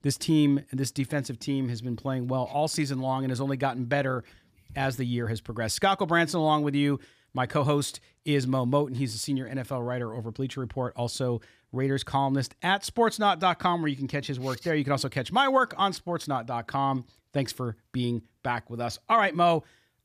this team, this defensive team has been playing well all season long and has only gotten better as the year has progressed. Scott Cobranson along with you. My co-host is Mo Moten. He's a senior NFL writer over Bleacher Report, also Raiders columnist at SportsNot.com where you can catch his work there. You can also catch my work on SportsNot.com. Thanks for being back with us. All right, Mo,